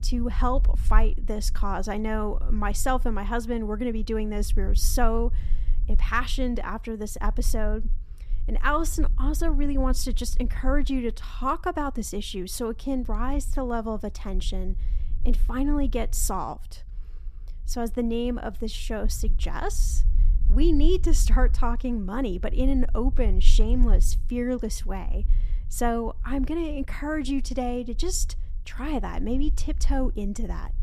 to help fight this cause. I know myself and my husband, we're going to be doing this. We're so impassioned after this episode. And Allison also really wants to just encourage you to talk about this issue so it can rise to the level of attention and finally get solved. So, as the name of this show suggests, we need to start talking money, but in an open, shameless, fearless way. So, I'm going to encourage you today to just try that, maybe tiptoe into that.